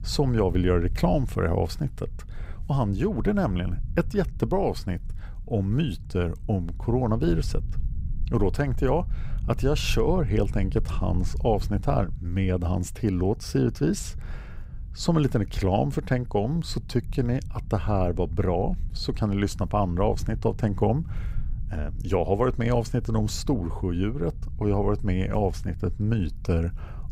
som jag vill göra reklam för i det här avsnittet. Och han gjorde nämligen ett jättebra avsnitt om myter om coronaviruset. Och då tänkte jag att jag kör helt enkelt hans avsnitt här, med hans tillåtelse utvis. Som en liten reklam för Tänk om, så tycker ni att det här var bra så kan ni lyssna på andra avsnitt av Tänk om. Jag har varit med i avsnittet om Storsjödjuret och jag har varit med i avsnittet Myter